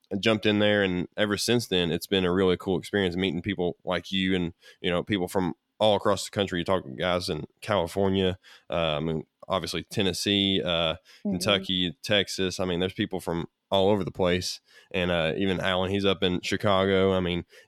I jumped in there and ever since then it's been a really cool experience meeting people like you and you know people from all across the country. You talk to guys in California, um obviously Tennessee, uh mm-hmm. Kentucky, Texas. I mean, there's people from all over the place. And uh even Alan, he's up in Chicago. I mean,